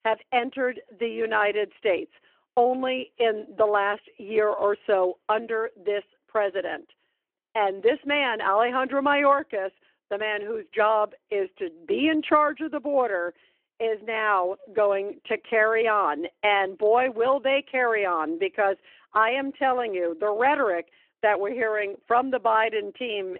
have entered the United States only in the last year or so under this. President. And this man, Alejandro Mayorkas, the man whose job is to be in charge of the border, is now going to carry on. And boy, will they carry on because I am telling you, the rhetoric that we're hearing from the Biden team